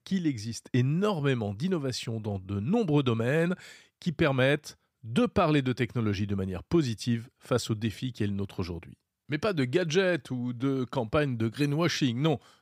qu'il existe énormément d'innovations dans de nombreux domaines qui permettent de parler de technologie de manière positive face aux défis qui est le nôtre aujourd'hui. Mais pas de gadgets ou de campagnes de greenwashing, non,